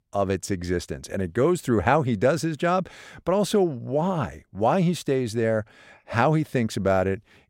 of its existence, and it goes through how he does his job, but also why why he stays there, how he thinks about it.